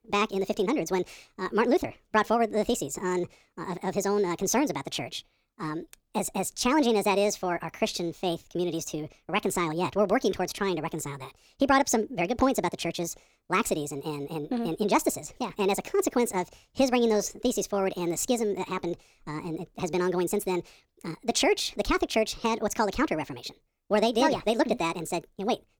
back in the 1500s when uh, Martin Luther brought forward the theses on uh, of, of his own uh, concerns about the church um, as as challenging as that is for our Christian faith communities to reconcile yet we're working towards trying to reconcile that. He brought up some very good points about the church's laxities and, and, and, mm-hmm. and injustices. yeah and as a consequence of his bringing those theses forward and the schism that happened, uh, and it has been ongoing since then. Uh, the church, the Catholic Church, had what's called a Counter Reformation, where they did oh, yeah. they looked mm-hmm. at that and said, you know, "Wait,